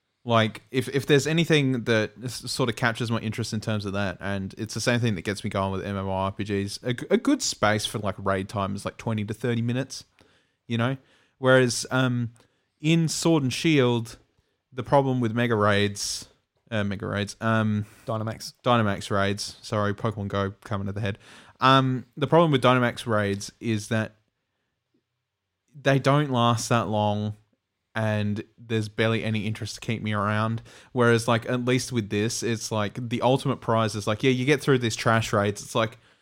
Like, if, if there's anything that sort of captures my interest in terms of that, and it's the same thing that gets me going with MMORPGs, a, a good space for, like, raid time is, like, 20 to 30 minutes, you know? Whereas um, in Sword and Shield, the problem with Mega Raids... Uh, mega raids. Um, Dynamax. Dynamax raids. Sorry, Pokemon Go coming to the head. Um, the problem with Dynamax raids is that they don't last that long and there's barely any interest to keep me around. Whereas, like, at least with this, it's like the ultimate prize is like, yeah, you get through these trash raids. It's like